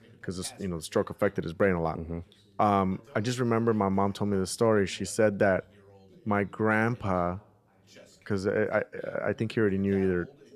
because you know the stroke affected his brain a lot. Mm-hmm. Um, I just remember my mom told me the story. She said that my grandpa, because I, I I think he already knew either